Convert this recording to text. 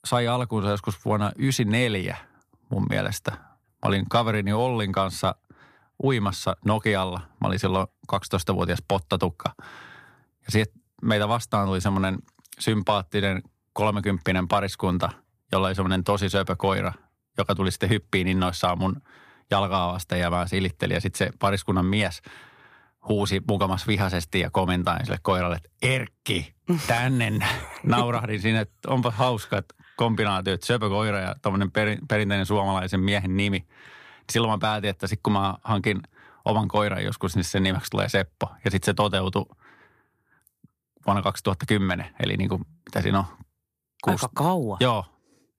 sai alkuunsa joskus vuonna 1994 mun mielestä. Mä olin kaverini Ollin kanssa uimassa Nokialla. Mä olin silloin 12-vuotias pottatukka. Ja meitä vastaan tuli semmoinen sympaattinen kolmekymppinen pariskunta, jolla oli semmoinen tosi söpö koira, joka tuli sitten hyppiin innoissaan mun jalkaa vasten ja vähän silitteli. Ja sitten se pariskunnan mies huusi mukamas vihaisesti ja komentain sille koiralle, että Erkki, tänne, naurahdin sinne, onpa hauskat että kombinaatio, että söpö koira ja per, perinteinen suomalaisen miehen nimi. Silloin mä päätin, että sit kun mä hankin oman koiran joskus, niin sen nimeksi tulee Seppo. Ja sitten se toteutui vuonna 2010, eli niin kuin, mitä siinä on. Aika 60... kauan. Joo.